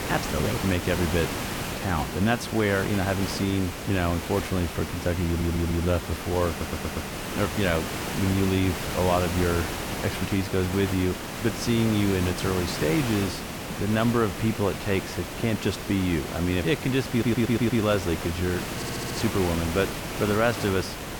absolutely make every bit count and that's where you know having seen you know unfortunately for kentucky you left before or, you know when you leave a lot of your expertise goes with you but seeing you in its early stages the number of people it takes it can't just be you i mean it can just be leslie because you're superwoman but for the rest of us